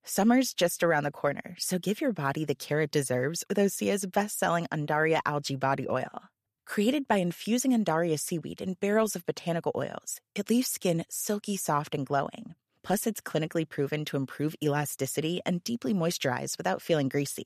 summer's just around the corner so give your body the care it deserves with osea's best-selling andaria algae body oil created by infusing andaria seaweed in barrels of botanical oils it leaves skin silky soft and glowing plus it's clinically proven to improve elasticity and deeply moisturize without feeling greasy